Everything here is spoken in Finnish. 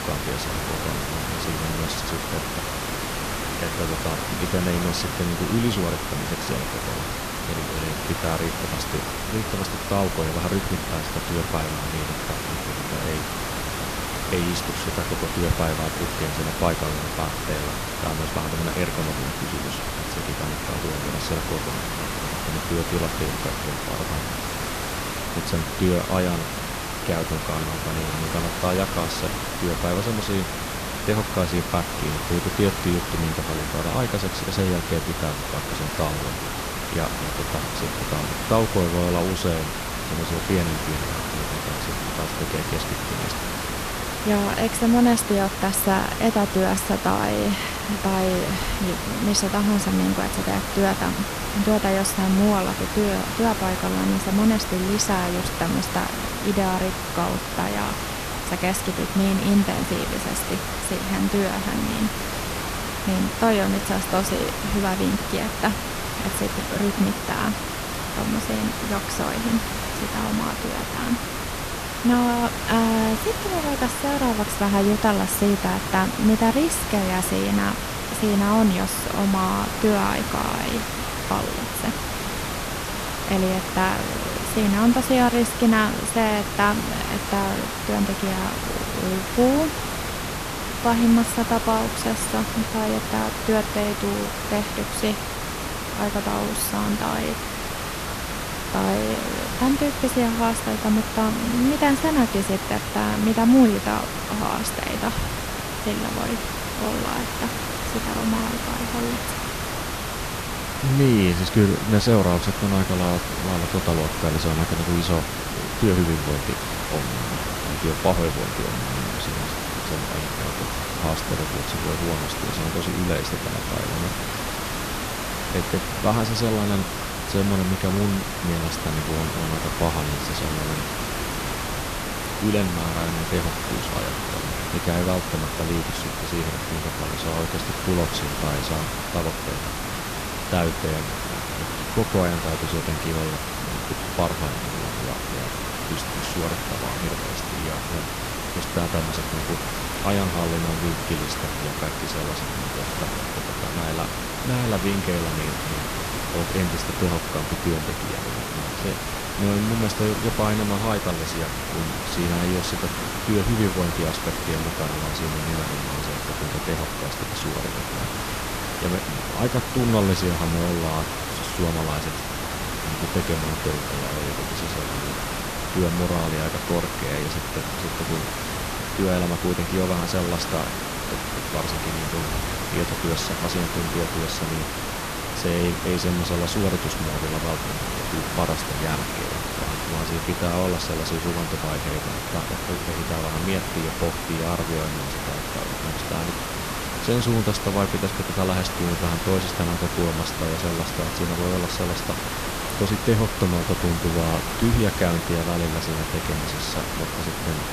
siellä kotona. Ja, ja siinä on myös se sitten, että, että tota, miten ei mene sitten niinku ylisuorittamiseksi siellä kotona. Eli, eli pitää riittävästi, riittävästi taukoja vähän rytmittää sitä työpäivää niin, että, että tota, ei ei istu sitä koko työpäivää putkeen siinä paikallaan päätteellä. Tämä on myös vähän tämmöinen kysymys, että sekin kannattaa huomioida siellä kotona, että välttämättä ne työtilat ei ole kaikkein parhaimmat. Mutta sen työajan käytön kannalta, niin, niin kannattaa jakaa se työpäivä semmoisiin tehokkaisiin pätkiin, että on joku tietty juttu, minkä haluaa saada aikaiseksi ja sen jälkeen pitää sitten vaikka sen tauon. Ja, ja tota, sitten taas, että taukoja voi olla usein semmoisia pienempiä ja, ja tota, sitten taas tekee keskittyneestä. Ja eikö se monesti ole tässä etätyössä tai, tai missä tahansa, niin kuin, että sä teet työtä, työtä, jossain muualla kuin työ, työpaikalla, niin se monesti lisää just tämmöistä idearikkautta ja sä keskityt niin intensiivisesti siihen työhön, niin, niin toi on itse asiassa tosi hyvä vinkki, että, että sit rytmittää tuommoisiin jaksoihin sitä omaa työtään. No äh, sitten me voitaisiin seuraavaksi vähän jutella siitä, että mitä riskejä siinä, siinä on, jos omaa työaikaa ei hallitse. Eli että siinä on tosiaan riskinä se, että, että työntekijä uupuu pahimmassa tapauksessa tai että työt ei tule tehdyksi aikataulussaan tai tai tämän tyyppisiä haasteita, mutta miten sä näkisit, että mitä muita haasteita sillä voi olla, että sitä omaa aikaa ei hallitse? Niin, siis kyllä ne seuraukset on aika lailla, lailla tota luokkaa, eli se on aika niin kuin iso työhyvinvointiongelma tai työpahoinvointiongelma, jos ihmiset sen ajankäytön haasteiden vuoksi voi huonosti ja se on tosi yleistä tänä päivänä. Et, et vähän se sellainen, sellainen mikä mun mielestä on, on aika paha, niin se sellainen ylenmääräinen tehokkuusajattelu, mikä ei välttämättä liity sitten siihen, että kuinka paljon saa oikeasti tuloksia tai saa tavoitteita täyteen, että koko ajan täytyisi jotenkin olla niin kuin parhaimmillaan ja, ja pystyä suorittamaan hirveästi ja, ja just tämmöiset niin ajanhallinnan vinkkilistat ja kaikki sellaiset, niin kuin, että, että tota, näillä, näillä vinkeillä niin, niin olet entistä tehokkaampi työntekijä, niin, niin, se, ne on mun mielestä jopa enemmän haitallisia, kun siinä ei ole sitä työhyvinvointiaspektia mukana, vaan siinä on nimenomaan se, että kuinka tehokkaasti me suoritetaan. Ja me, aika tunnollisiahan me ollaan, siis suomalaiset, niin kuin tekemään töitä ja on jotenkin se sellainen työn moraali aika korkea ja sitten, sitten kun työelämä kuitenkin on vähän sellaista, että varsinkin niin kuin tietotyössä, asiantuntijatyössä, niin se ei, ei semmoisella suoritusmoodilla välttämättä tuu parasta jälkeä, vaan, vaan siinä pitää olla sellaisia suvantovaiheita, että, että ehditään vähän miettiä ja pohtia ja arvioimaan sitä, että, että onko tämä nyt sen suuntaista vai pitäisikö tätä lähestyä nyt vähän toisesta näkökulmasta ja sellaista, että siinä voi olla sellaista tosi tehottomalta tuntuvaa tyhjäkäyntiä välillä siinä tekemisessä, mutta sitten